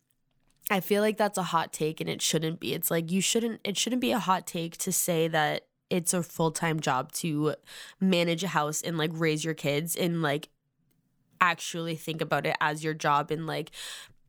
i feel like that's a hot take and it shouldn't be it's like you shouldn't it shouldn't be a hot take to say that it's a full time job to manage a house and like raise your kids and like actually think about it as your job and like